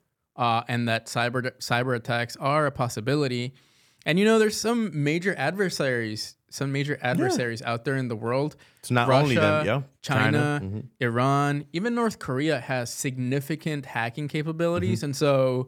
uh, and that cyber cyber attacks are a possibility. And you know, there's some major adversaries, some major adversaries yeah. out there in the world. It's not Russia, only them, yeah. China, China mm-hmm. Iran, even North Korea has significant hacking capabilities. Mm-hmm. And